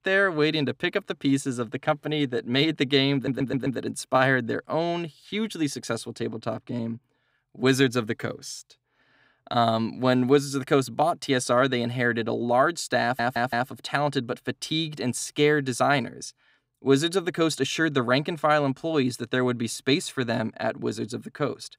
there waiting to pick up the pieces of the company that made the game that inspired their own hugely successful tabletop game, Wizards of the Coast? Um, when Wizards of the Coast bought TSR, they inherited a large staff of talented but fatigued and scared designers. Wizards of the Coast assured the rank and file employees that there would be space for them at Wizards of the Coast.